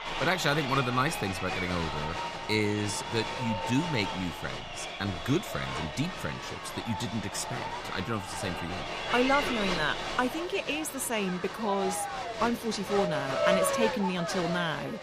But actually, I think one of the nice things about getting older is that you do make new friends and good friends and deep friendships that you didn't expect. I don't know if it's the same for you. I love hearing that. I think it is the same because I'm 44 now, and it's taken me until now.